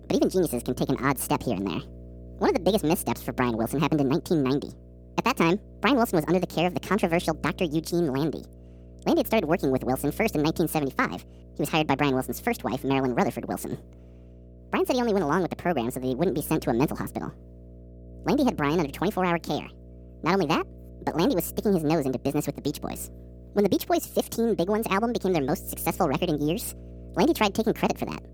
But even geniuses can take an odd step here and there. One of the biggest missteps for Brian Wilson happened in 1990. At that time, Brian Wilson was under the care of the controversial Dr. Eugene Landy. Landy had started working with Wilson first in 1975. He was hired by Brian Wilson's first wife, Marilyn Rutherford Wilson. Brian said he only went along with the program so that he wouldn't be sent to a mental hospital. Landy had Brian under 24 hour care. Not only that, but landy was sticking his nose into business with the beach boys when the beach boys' fifteen big ones album became their most successful record in years landy tried taking credit for that